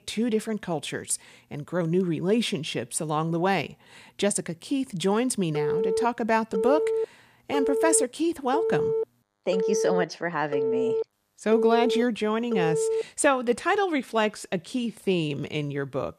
two different cultures and grow new relationships along the way. Jessica Keith joins me now to talk about the book. And Professor Keith, welcome. Thank you so much for having me. So glad you're joining us. So, the title reflects a key theme in your book